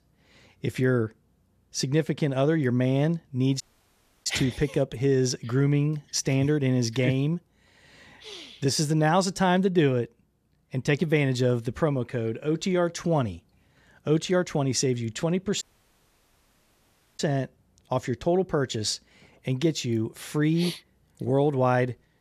If your significant other, your man, needs to pick up his grooming standard in his game, this is the now's the time to do it and take advantage of the promo code OTR20. OTR20 saves you 20% off your total purchase and gets you free worldwide